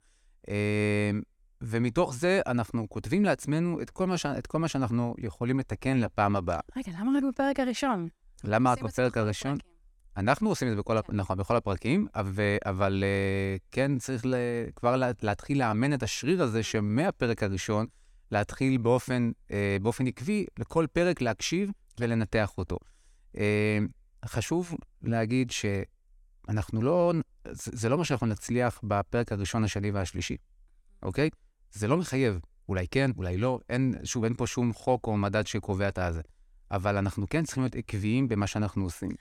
ומתוך זה אנחנו כותבים לעצמנו את כל מה שאנחנו, כל מה שאנחנו יכולים לתקן לפעם הבאה. רגע, למה רק בפרק הראשון? למה רק בפרק הראשון? הפרקים. אנחנו עושים את זה בכל okay. הפרקים. אנחנו בכל הפרקים, אבל כן צריך כבר להתחיל לאמן את השריר הזה, שמהפרק הראשון להתחיל באופן, באופן עקבי לכל פרק להקשיב ולנתח אותו. חשוב להגיד שזה לא מה לא שאנחנו נצליח בפרק הראשון, השני והשלישי, אוקיי? Okay? זה לא מחייב, אולי כן, אולי לא, אין, שוב, אין פה שום חוק או מדד שקובע את הזה. אבל אנחנו כן צריכים להיות עקביים במה שאנחנו עושים.